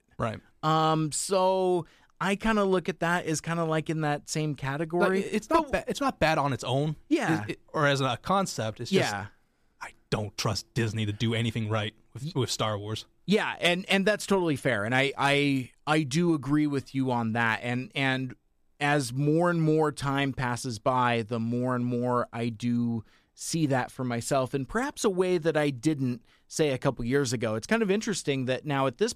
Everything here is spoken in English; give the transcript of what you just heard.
right? Um, so I kind of look at that as kind of like in that same category. But it's not but, bad, it's not bad on its own, yeah. It's, it, or as a concept, it's just yeah. Don't trust Disney to do anything right with, with Star Wars. Yeah, and, and that's totally fair. And I, I I do agree with you on that. And and as more and more time passes by, the more and more I do see that for myself, in perhaps a way that I didn't say a couple years ago. It's kind of interesting that now at this